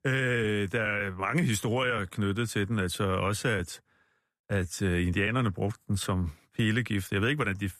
Øh, der er mange historier knyttet til den, altså også at, at indianerne brugte den som pilegift. Jeg ved ikke hvordan de